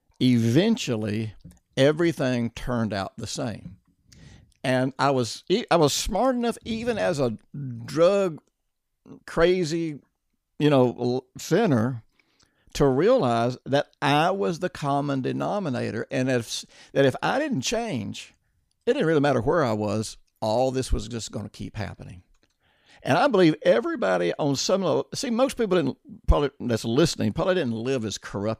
eventually everything turned out the same. And I was I was smart enough, even as a drug crazy, you know, sinner, to realize that I was the common denominator. And if that if I didn't change, it didn't really matter where I was. All this was just going to keep happening, and I believe everybody on some of see most people didn't, probably that's listening probably didn't live as